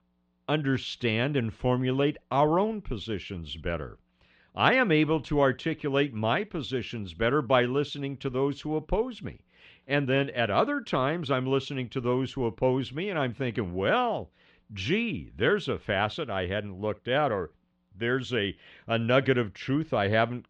understand and formulate our own positions better. I am able to articulate my positions better by listening to those who oppose me. And then at other times, I'm listening to those who oppose me and I'm thinking, well, gee, there's a facet I hadn't looked at, or there's a, a nugget of truth I haven't